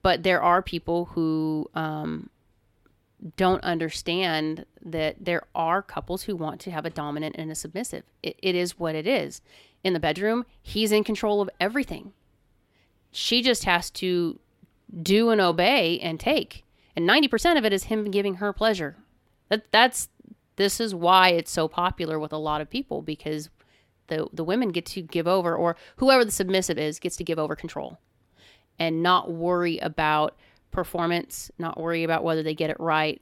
but there are people who um, don't understand that there are couples who want to have a dominant and a submissive it, it is what it is in the bedroom he's in control of everything she just has to do and obey and take and 90% of it is him giving her pleasure that that's this is why it's so popular with a lot of people because the the women get to give over or whoever the submissive is gets to give over control and not worry about performance, not worry about whether they get it right,